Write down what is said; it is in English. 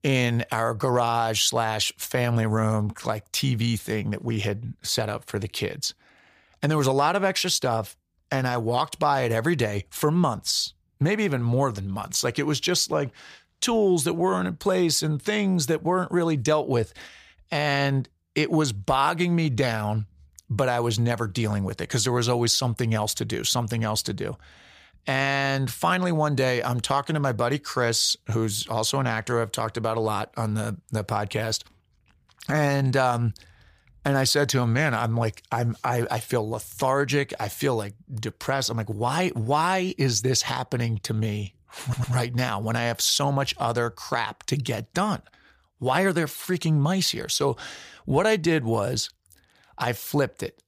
in our garage slash family room, like TV thing that we had set up for the kids. And there was a lot of extra stuff. And I walked by it every day for months, maybe even more than months. Like it was just like tools that weren't in place and things that weren't really dealt with. And it was bogging me down, but I was never dealing with it because there was always something else to do, something else to do. And finally, one day I'm talking to my buddy, Chris, who's also an actor I've talked about a lot on the, the podcast. And, um, and I said to him, man, I'm like, I'm, I, I feel lethargic. I feel like depressed. I'm like, why, why is this happening to me right now when I have so much other crap to get done? Why are there freaking mice here? So what I did was, I flipped it